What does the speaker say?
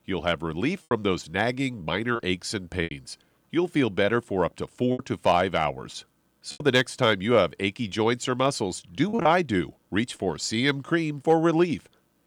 you'll have relief from those nagging, minor aches and pains. You'll feel better for up to four to five hours. So, the next time you have achy joints or muscles, do what I do reach for CM cream for relief.